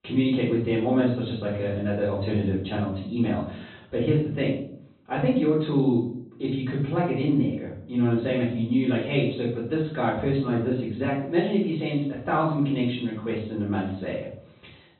communicate with them almost, so just like a, another alternative channel to email. But here's the thing: I think your tool, if you could plug it in there, you know what I'm saying? Like you knew, like, hey, so for this guy, personalize this exactly. Imagine if you sent a thousand connection requests in a month, say,